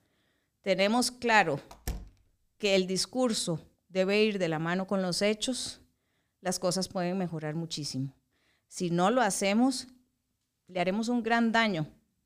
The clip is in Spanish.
tenemos claro que el discurso... Debe ir de la mano con los hechos, las cosas pueden mejorar muchísimo. Si no lo hacemos, le haremos un gran daño